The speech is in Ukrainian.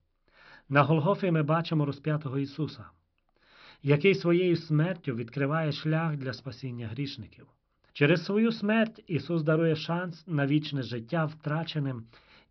На Голгофі ми бачимо розп'ятого Ісуса, який своєю смертю відкриває шлях для спасіння грішників. Через свою смерть Ісус дарує шанс на вічне життя втраченим